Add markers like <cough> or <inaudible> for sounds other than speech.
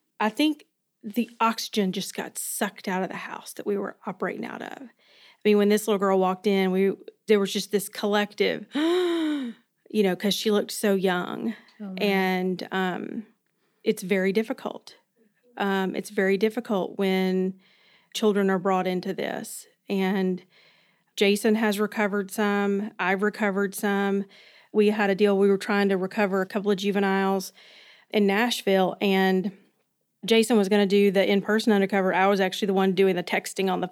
I think the oxygen just got sucked out of the house that we were operating out of i mean when this little girl walked in we there was just this collective <gasps> you know because she looked so young oh and um it's very difficult um, it's very difficult when children are brought into this and jason has recovered some i've recovered some we had a deal we were trying to recover a couple of juveniles in nashville and Jason was gonna do the in person undercover. I was actually the one doing the texting on the